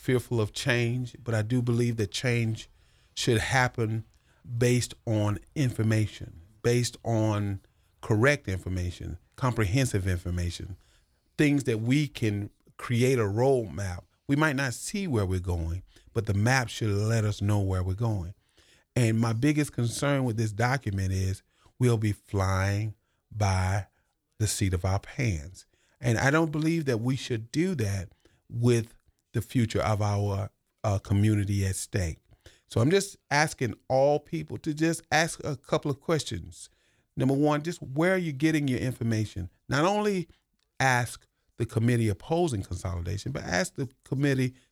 fearful of change, but I do believe that change should happen based on information, based on correct information, comprehensive information, things that we can create a roadmap map. We might not see where we're going, but the map should let us know where we're going. And my biggest concern with this document is we'll be flying by the seat of our pants. And I don't believe that we should do that with the future of our uh, community at stake. So I'm just asking all people to just ask a couple of questions. Number one, just where are you getting your information? Not only ask. The committee opposing consolidation, but ask the committee